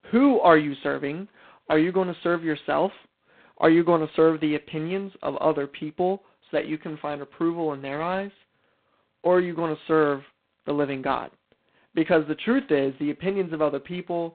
Who are you serving? Are you going to serve yourself? Are you going to serve the opinions of other people so that you can find approval in their eyes? Or are you going to serve the living God? Because the truth is, the opinions of other people,